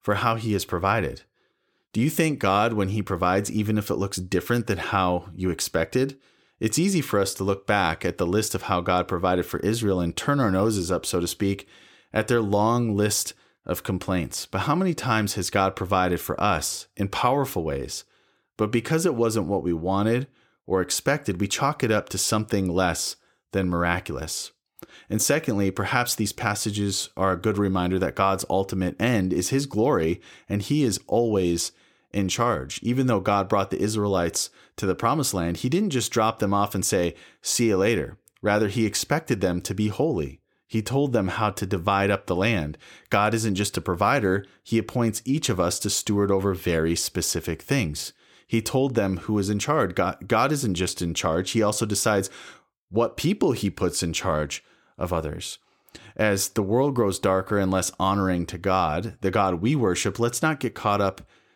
for how He has provided. Do you thank God when He provides, even if it looks different than how you expected? It's easy for us to look back at the list of how God provided for Israel and turn our noses up, so to speak, at their long list. Of complaints. But how many times has God provided for us in powerful ways? But because it wasn't what we wanted or expected, we chalk it up to something less than miraculous. And secondly, perhaps these passages are a good reminder that God's ultimate end is His glory and He is always in charge. Even though God brought the Israelites to the promised land, He didn't just drop them off and say, See you later. Rather, He expected them to be holy. He told them how to divide up the land. God isn't just a provider. He appoints each of us to steward over very specific things. He told them who is in charge. God, God isn't just in charge. He also decides what people he puts in charge of others. As the world grows darker and less honoring to God, the God we worship, let's not get caught up